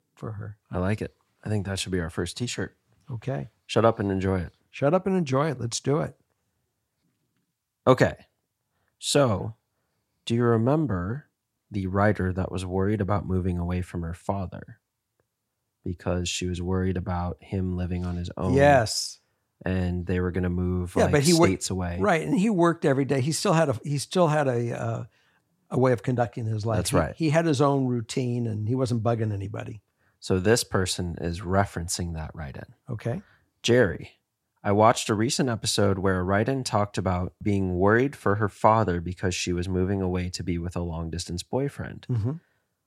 for her i like it i think that should be our first t-shirt okay shut up and enjoy it shut up and enjoy it let's do it okay so do you remember the writer that was worried about moving away from her father because she was worried about him living on his own. Yes. And they were gonna move yeah, like but he waits away. Right. And he worked every day. He still had a he still had a uh, a way of conducting his life. That's he, right. He had his own routine and he wasn't bugging anybody. So this person is referencing that right in. Okay. Jerry. I watched a recent episode where Ryden talked about being worried for her father because she was moving away to be with a long distance boyfriend. hmm